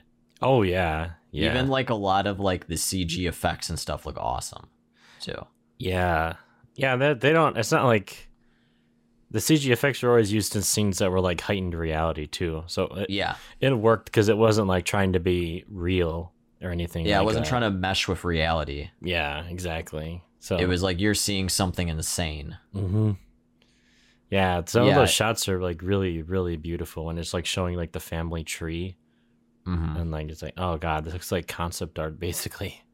Oh yeah, yeah. Even like a lot of like the CG effects and stuff look awesome, too. Yeah, yeah. They they don't. It's not like the CG effects are always used in scenes that were like heightened reality too. So it, yeah, it worked because it wasn't like trying to be real or anything. Yeah, like I wasn't that. trying to mesh with reality. Yeah, exactly. So it was like you're seeing something insane. mm Hmm. Yeah, some yeah. of those shots are like really, really beautiful, and it's like showing like the family tree, mm-hmm. and like it's like, oh god, this looks like concept art, basically.